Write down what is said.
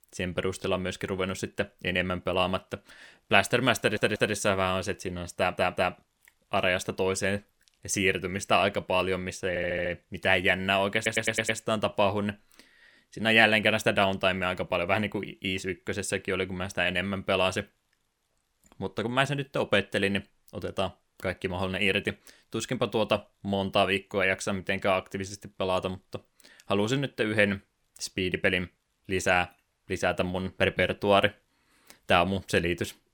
sen perusteella on myöskin ruvennut sitten enemmän pelaamatta. Blaster Masterissa vähän on se, että siinä on sitä areasta toiseen ja siirtymistä aika paljon, missä ei mitään jännää oikeastaan tapahdu. Siinä on jälleen kerran sitä downtimea aika paljon, vähän niin kuin is 1 oli, kun mä sitä enemmän pelasin. Mutta kun mä sen nyt opettelin, niin otetaan kaikki mahdollinen irti. Tuskinpa tuota montaa viikkoa ei jaksa mitenkään aktiivisesti pelata, mutta halusin nyt yhden speedipelin lisää, lisätä mun repertuari. Tämä on mun selitys.